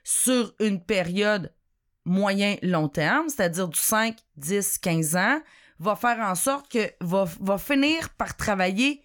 sur une période moyen-long terme, c'est-à-dire du 5, 10, 15 ans, va faire en sorte que, va, va finir par travailler